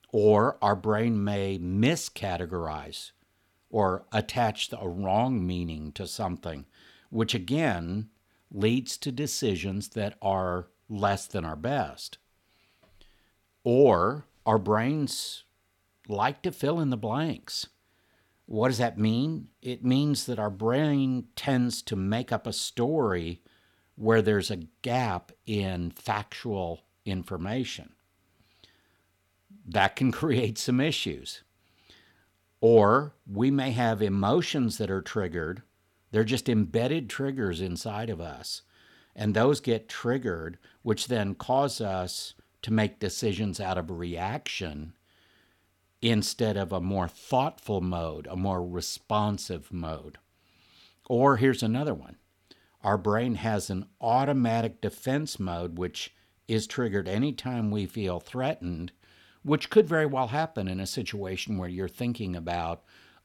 Or our brain may miscategorize or attach a wrong meaning to something, which again leads to decisions that are less than our best. Or our brains like to fill in the blanks. What does that mean? It means that our brain tends to make up a story where there's a gap in factual information. That can create some issues. Or we may have emotions that are triggered. They're just embedded triggers inside of us. And those get triggered, which then cause us. To make decisions out of a reaction instead of a more thoughtful mode, a more responsive mode. Or here's another one our brain has an automatic defense mode, which is triggered anytime we feel threatened, which could very well happen in a situation where you're thinking about